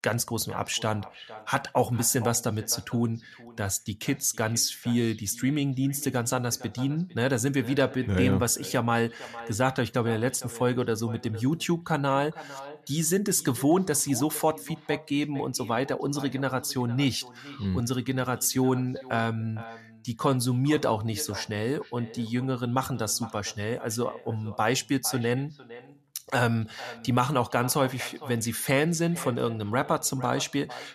ganz großem Abstand hat auch ein bisschen was damit zu tun, dass die Kids ganz viel die Streaming-Dienste ganz anders bedienen. Ne, da sind wir wieder mit ja, dem, ja. was ich ja mal gesagt habe. Ich glaube in der letzten Folge oder so mit dem YouTube-Kanal. Die sind es gewohnt, dass sie sofort Feedback geben und so weiter. Unsere Generation nicht. Mhm. Unsere Generation, ähm, die konsumiert auch nicht so schnell und die Jüngeren machen das super schnell. Also um ein Beispiel zu nennen. Ähm, die machen auch ganz häufig, wenn sie Fan sind von irgendeinem Rapper zum Beispiel,